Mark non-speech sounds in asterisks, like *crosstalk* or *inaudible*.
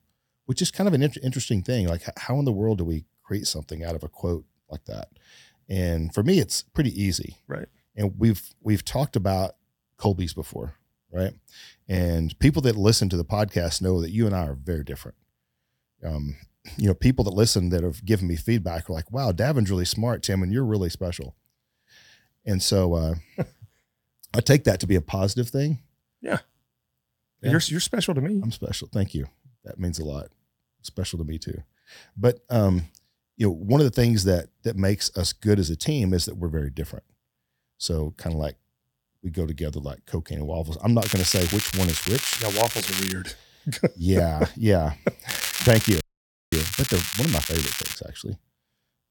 which is kind of an int- interesting thing. Like, how in the world do we create something out of a quote like that? And for me, it's pretty easy, right? And we've we've talked about Colby's before, right? And people that listen to the podcast know that you and I are very different. Um, you know, people that listen that have given me feedback are like, wow, Davin's really smart, Tim, and you're really special. And so uh *laughs* I take that to be a positive thing. Yeah. yeah. You're you're special to me. I'm special, thank you. That means a lot. Special to me too. But um, you know, one of the things that that makes us good as a team is that we're very different. So kind of like we go together like cocaine and waffles. I'm not gonna say which one is which. Yeah, waffles are weird. *laughs* yeah yeah thank you you but they're one of my favorite things actually